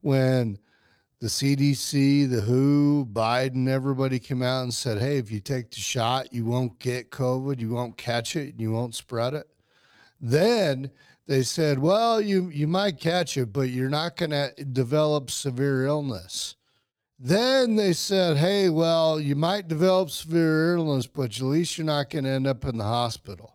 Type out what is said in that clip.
when? the CDC, the who Biden, everybody came out and said, Hey, if you take the shot, you won't get COVID. You won't catch it. And you won't spread it. Then they said, well, you, you might catch it, but you're not going to develop severe illness. Then they said, Hey, well, you might develop severe illness, but at least you're not going to end up in the hospital.